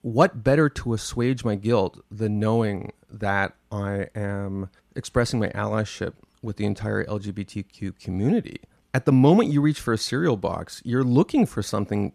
What better to assuage my guilt than knowing that I am expressing my allyship with the entire LGBTQ community? At the moment you reach for a cereal box, you're looking for something